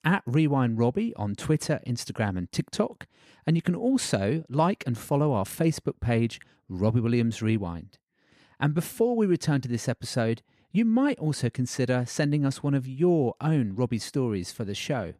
at Rewind Robbie on Twitter, Instagram, and TikTok. And you can also like and follow our Facebook page, Robbie Williams Rewind. And before we return to this episode, you might also consider sending us one of your own Robbie stories for the show.